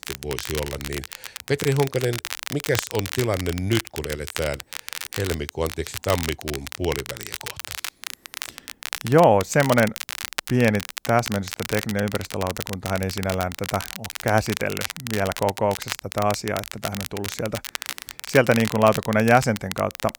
voisi olla. Niin Petri Honkanen, mikä on tilanne nyt, kun eletään helmikuun, anteeksi tammikuun puoliväliä kohta? Joo, semmoinen pieni täsmennys, että tekninen ympäristölautakuntahan ei sinällään tätä ole käsitellyt vielä kokouksessa tätä asiaa, että tähän on tullut sieltä, sieltä niin kuin lautakunnan jäsenten kautta